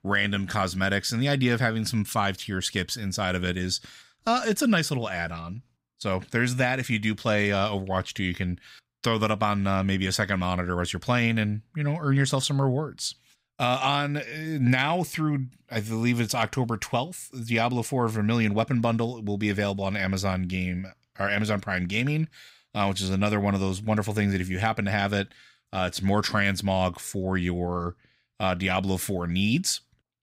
random cosmetics. And the idea of having some five tier skips inside of it is uh it's a nice little add on. So there's that. If you do play uh, Overwatch 2, you can throw that up on uh, maybe a second monitor as you're playing, and you know earn yourself some rewards. Uh, on uh, now through, I believe it's October 12th, Diablo 4 Vermilion Weapon Bundle will be available on Amazon Game or Amazon Prime Gaming, uh, which is another one of those wonderful things that if you happen to have it, uh, it's more transmog for your uh, Diablo 4 needs.